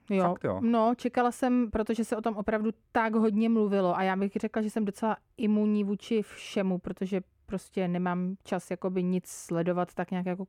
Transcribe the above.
Jo. Fakt, jo. No, čekala jsem, protože se o tom opravdu tak hodně mluvilo. A já bych řekla, že jsem docela imunní vůči všemu, protože prostě nemám čas jakoby nic sledovat tak nějak jako